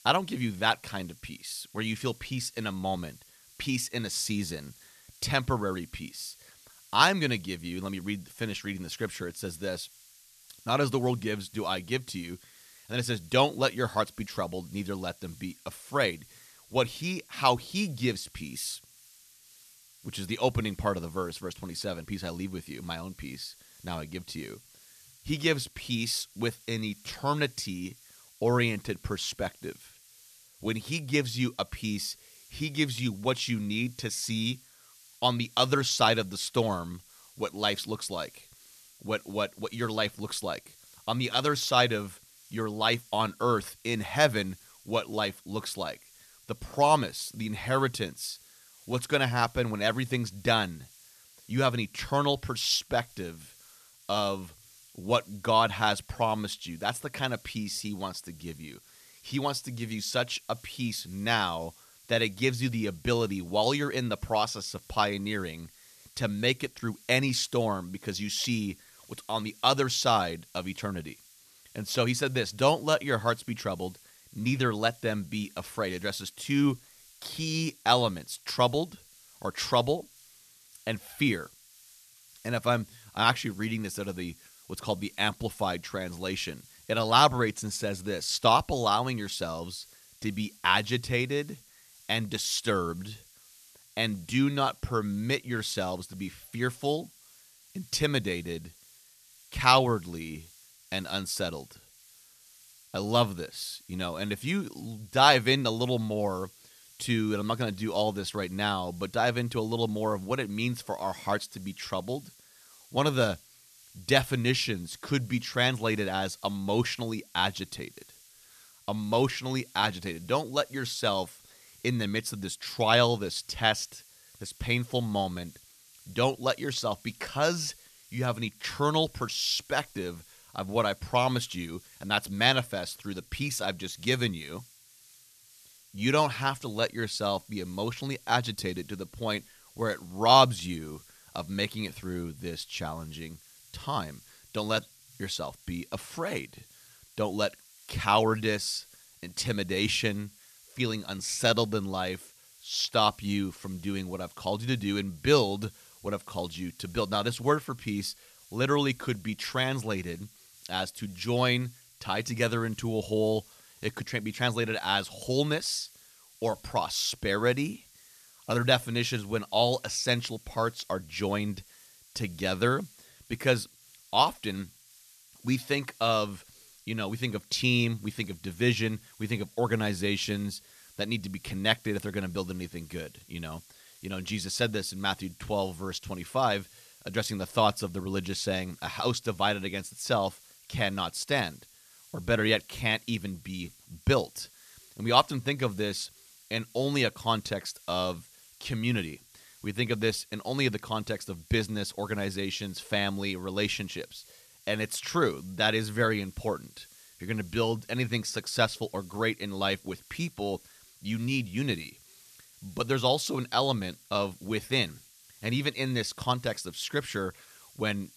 i don't give you that kind of peace where you feel peace in a moment peace in a season temporary peace i'm going to give you let me read finish reading the scripture it says this not as the world gives do i give to you and then it says don't let your hearts be troubled neither let them be afraid what he how he gives peace which is the opening part of the verse verse 27 peace i leave with you my own peace now i give to you he gives peace with an eternity oriented perspective when he gives you a peace he gives you what you need to see on the other side of the storm what life looks like what what what your life looks like on the other side of your life on earth in heaven what life looks like the promise the inheritance What's going to happen when everything's done? You have an eternal perspective of what God has promised you. That's the kind of peace he wants to give you. He wants to give you such a peace now that it gives you the ability while you're in the process of pioneering to make it through any storm because you see what's on the other side of eternity. And so he said this don't let your hearts be troubled, neither let them be afraid. It addresses two key elements troubled or trouble and fear and if I'm, I'm actually reading this out of the what's called the amplified translation it elaborates and says this stop allowing yourselves to be agitated and disturbed and do not permit yourselves to be fearful intimidated cowardly and unsettled i love this you know and if you dive in a little more to, and I'm not going to do all this right now, but dive into a little more of what it means for our hearts to be troubled. One of the definitions could be translated as emotionally agitated. Emotionally agitated. Don't let yourself, in the midst of this trial, this test, this painful moment, don't let yourself, because you have an eternal perspective of what I promised you, and that's manifest through the peace I've just given you. You don't have to let yourself be emotionally agitated to the point where it robs you of making it through this challenging time. Don't let yourself be afraid. Don't let cowardice, intimidation, feeling unsettled in life stop you from doing what I've called you to do and build what I've called you to build. Now, this word for peace literally could be translated as to join, tie together into a whole it could tra- be translated as wholeness or prosperity other definitions when all essential parts are joined together because often we think of you know we think of team we think of division we think of organizations that need to be connected if they're going to build anything good you know you know jesus said this in matthew 12 verse 25 addressing the thoughts of the religious saying a house divided against itself cannot stand or better yet, can't even be built. And we often think of this in only a context of community. We think of this in only the context of business, organizations, family, relationships. And it's true, that is very important. If you're going to build anything successful or great in life with people, you need unity. But there's also an element of within. And even in this context of scripture, when